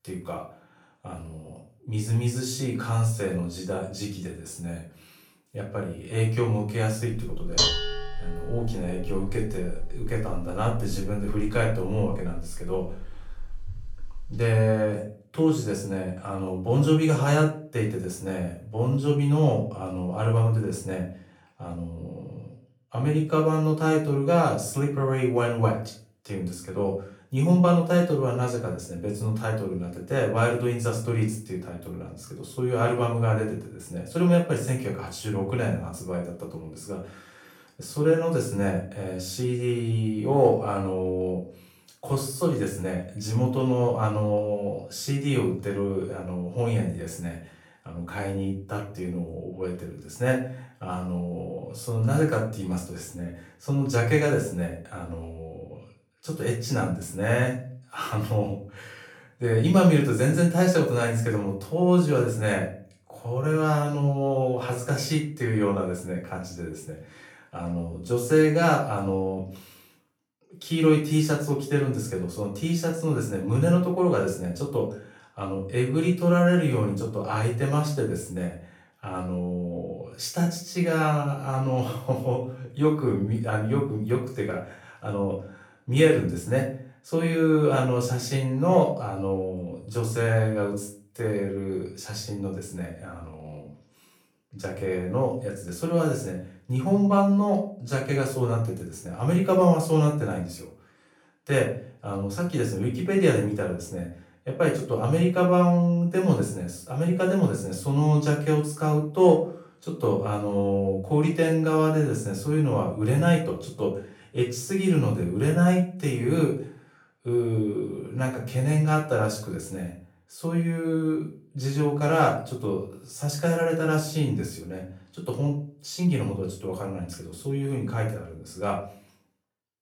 ていうかあのみずみずしい感性の時,代時期でですねやっぱり影響も受けやすいってことであの大きな影響を受け,て受けたんだなって自分で振り返って思うわけなんですけどで当時ですね「あのボンジョビ」が流行っていてですね「ボンジョビの」あのアルバムでですねあのアメリカ版のタイトルが Slippery When Wet「Slippery WhenWet」。って言うんですけど日本版のタイトルはなぜかです、ね、別のタイトルになってて「ワイルド・イン・ザ・ストリート」っていうタイトルなんですけどそういうアルバムが出ててですねそれもやっぱり1986年発売だったと思うんですがそれのですね、えー、CD を、あのー、こっそりですね地元の、あのー、CD を売ってる、あのー、本屋にですね、あのー、買いに行ったっていうのを覚えてるんですね。あのーそのちょっとエッチなんですねあので今見ると全然大したことないんですけども当時はですねこれはあの恥ずかしいっていうようなですね感じでですねあの女性があの黄色い T シャツを着てるんですけどその T シャツのですね胸のところがですねちょっとあのえぐり取られるようにちょっと開いてましてですねあの下乳があの よくよくよくっていうかあの。見えるんですねそういうあの写真の,あの女性が写っている写真のですねあのジャケのやつでそれはですね日本版のジャケがそうなっててですすねアメリカ版はそうななってないんですよでよさっきですねウィキペディアで見たらですねやっぱりちょっとアメリカ版でもですねアメリカでもですねそのジャケを使うとちょっとあの小売店側でですねそういうのは売れないとちょっとエッチすぎるので売れないっていう,う、なんか懸念があったらしくですね。そういう事情から、ちょっと差し替えられたらしいんですよね。ちょっとほん、真偽のほどはちょっとわからないんですけど、そういうふうに書いてあるんですが